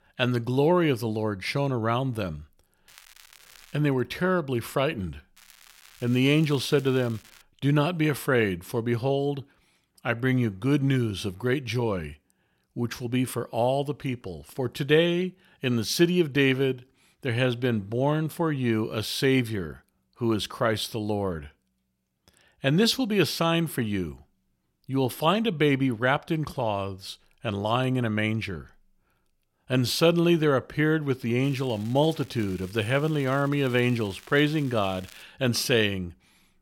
and the glory of the Lord shone around them. And they were terribly frightened. And the angel said to them, Do not be afraid, for behold, I bring you good news of great joy, which will be for all the people. For today, in the city of David, there has been born for you a Savior, who is Christ the Lord. And this will be a sign for you you will find a baby wrapped in cloths and lying in a manger. And suddenly there appeared with the angel a multitude of the heavenly army of angels praising God and saying,